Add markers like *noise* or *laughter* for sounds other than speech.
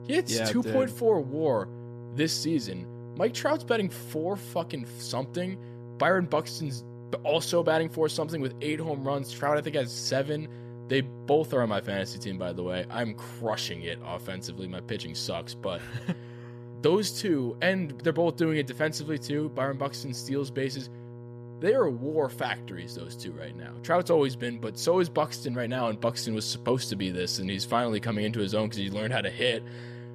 He hits yeah, two point four WAR this season. Mike Trout's batting four fucking something. Byron Buxton's also batting four something with eight home runs. Trout I think has seven. They both are on my fantasy team, by the way. I'm crushing it offensively. My pitching sucks, but. *laughs* Those two, and they're both doing it defensively too. Byron Buxton steals bases. They are war factories, those two right now. Trout's always been, but so is Buxton right now. And Buxton was supposed to be this, and he's finally coming into his own because he learned how to hit.